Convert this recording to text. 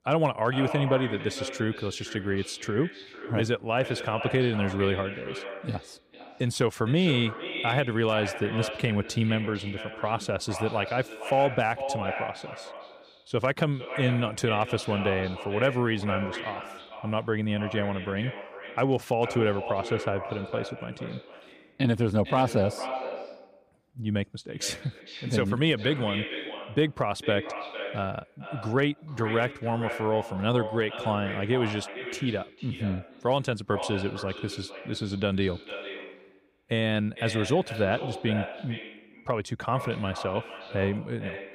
i don't want to argue with anybody that this is true because let's just agree it's true right. it is that life is complicated and there's really hard days yes and so for me i had to realize that and this became with team members and different processes that like i fall back to my process so if i come in to an office one day and for whatever reason i'm just off i'm not bringing the energy i want to bring i will fall to whatever process i've put in place with my team and if there's no process you make mistakes and so for you- me a big one big prospect uh, great direct warm referral from another great client. Like it was just teed up. Mm-hmm. For all intents and purposes, it was like this is this is a done deal. And as a result of that, just being probably too confident in myself, hey, you know